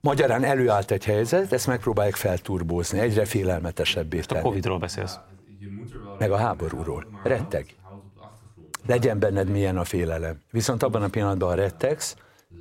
Magyarán előállt egy helyzet, ezt megpróbálják felturbózni, egyre félelmetesebbé tenni. A covid beszélsz meg a háborúról. Retteg. Mm. Legyen benned milyen a félelem. Viszont abban a pillanatban a rettex,